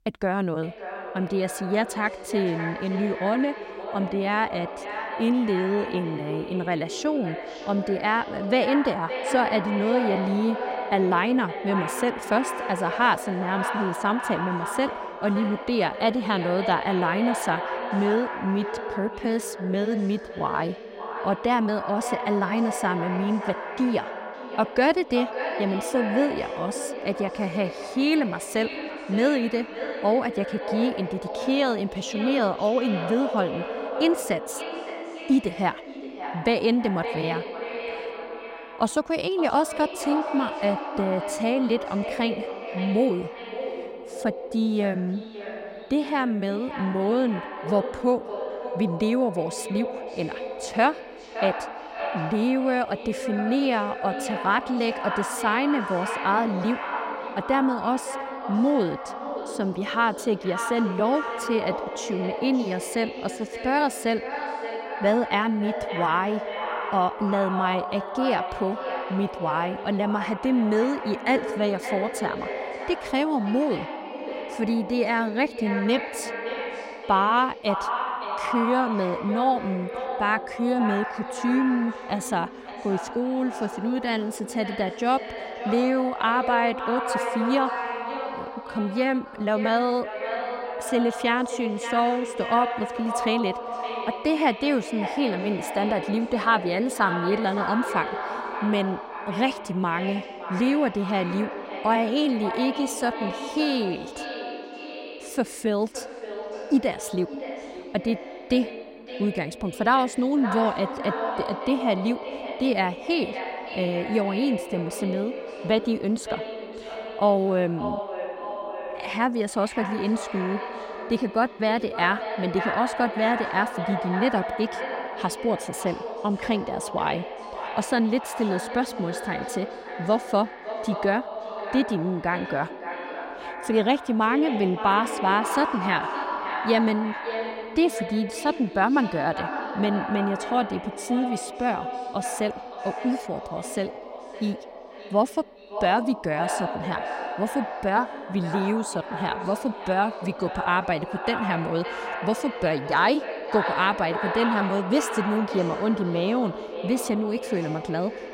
at gøre noget om det er at sige ja tak til en en ny rolle om det er at indlede en øh, en relation om det er hvad end det er så er det noget jeg lige aligner med mig selv først, altså har sådan nærmest en hel samtale med mig selv, og lige vurderer, er det her noget, der aligner sig med mit purpose, med mit why, og dermed også aligner sig med mine værdier. Og gør det det, jamen så ved jeg også, at jeg kan have hele mig selv med i det, og at jeg kan give en dedikeret, en passioneret og en vedholden indsats i det her. Hvad end det måtte være. Og så kunne jeg egentlig også godt tænke mig at øh, tale lidt omkring mod. Fordi øh, det her med måden, hvorpå vi lever vores liv, eller tør at leve og definere og tilrettelægge og designe vores eget liv, og dermed også modet, som vi har til at give os selv lov til at tune ind i os selv, og så spørge os selv, hvad er mit why? og lad mig agere på mit vej, og lad mig have det med i alt, hvad jeg foretager mig. Det kræver mod, fordi det er rigtig nemt bare at køre med normen, bare køre med kutumen, altså gå i skole, få sin uddannelse, tage det der job, leve, arbejde 8-4, komme hjem, lave mad, sælge fjernsyn, sove, stå op, måske lige træne lidt. Og det her det er jo sådan et helt almindeligt liv, Det har vi alle sammen i et eller andet omfang. Men rigtig mange lever det her liv og er egentlig ikke sådan helt fulfilled i deres liv. Og det er det udgangspunkt. For der er også nogen, hvor at, at, at det her liv det er helt øh, i overensstemmelse med, hvad de ønsker. Og øhm, her vil jeg så også godt lige indskyde... Det kan godt være, det er, men det kan også godt være, det er, fordi de netop ikke har spurgt sig selv omkring deres why. Og så en lidt stillet spørgsmålstegn til, hvorfor de gør det, de nu engang gør. For rigtig mange vil bare svare sådan her. Jamen, det er fordi, sådan bør man gøre det. Men, men jeg tror, det er på tide, vi spørger os selv og udfordrer os selv i, hvorfor bør vi gøre sådan her? Hvorfor bør vi leve sådan her? Hvorfor bør vi gå på arbejde på den her måde? Hvorfor bør jeg gå på arbejde på den her måde, hvis det nu giver mig ondt i maven? Hvis jeg nu ikke føler mig glad?